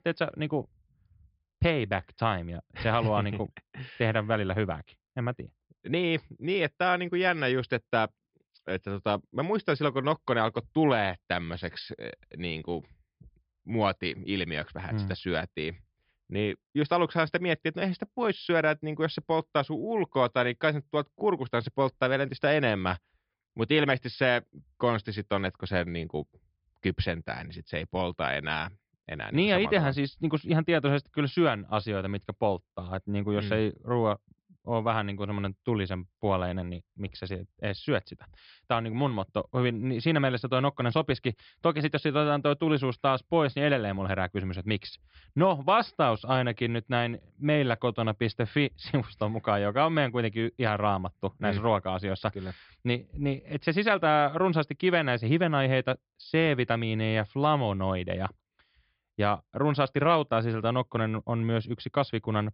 että se on niin payback time ja se haluaa niin kuin tehdä välillä hyvääkin. En mä tiedä. Niin, niin että tämä on niin kuin jännä just, että, että tota, mä muistan silloin, kun nokkonen alkoi tulemaan tämmöiseksi niin kuin, muoti-ilmiöksi vähän, että hmm. sitä syötiin. Niin just aluksi hän sitä miettii, että no eihän sitä pois syödä, että niinku jos se polttaa sun ulkoa, tai niin kai se tuot kurkustaan se polttaa vielä entistä enemmän. Mutta ilmeisesti se konsti sit on, että kun se niinku kypsentää, niin sit se ei polta enää. enää niin, niinku ja samaton. itsehän siis niinku ihan tietoisesti kyllä syön asioita, mitkä polttaa. Että niinku jos mm. ei ruoan on vähän niin kuin semmoinen tulisen puoleinen, niin miksi sä edes syöt sitä. Tämä on niin kuin mun motto. Hyvin, niin siinä mielessä toi nokkonen sopiski. Toki sitten jos siitä otetaan toi tulisuus taas pois, niin edelleen mulla herää kysymys, että miksi. No vastaus ainakin nyt näin meillä kotona.fi-sivuston mukaan, joka on meidän kuitenkin ihan raamattu näissä mm. ruoka-asioissa. Ni, niin, että se sisältää runsaasti kivenäisiä hivenaiheita, C-vitamiineja ja flamonoideja. Ja runsaasti rautaa sisältää nokkonen on myös yksi kasvikunnan